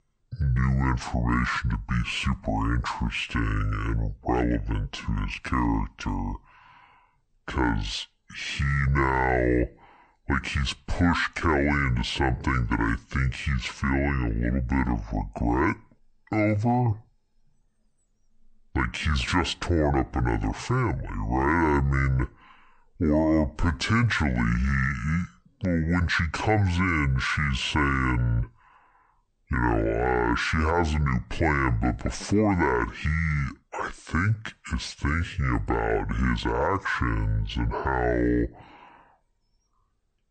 new information to be super interesting and relevant to his character because he now like he's pushed Kelly into something that I think he's feeling a little bit of regret over. Like he's just torn up another family, right? I mean, or, or potentially he, he, well, when she comes in, she's saying, you know, uh, she has a new plan. But before that, he, I think, is thinking about his actions and how,